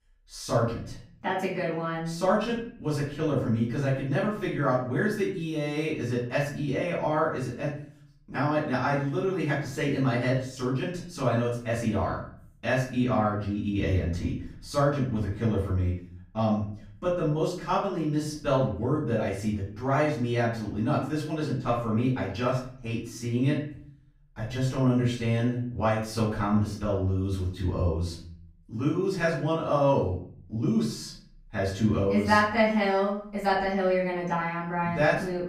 Sergeant that's a good one. Sergeant was a killer for me because I could never figure out where's the e a. Is, is it s e a r? Is it now? I, now I literally have to say in my head, sergeant, so I know it's s e r. S e r g e a n t. Sergeant was a killer for me. Um, but the most commonly misspelled word that I see that drives me absolutely nuts. This one isn't tough for me. I just hate seeing it. I just don't understand why it's so common to spell lose with two o's. Lose has one o. Lose has two O's. Is that the hill? Is that the hill you're going to die on, Brian?